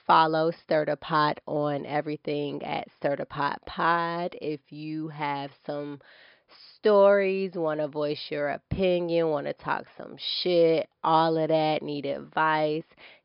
follow stir the pot on everything at stir the pot pod if you have some Stories, want to voice your opinion, want to talk some shit, all of that, need advice,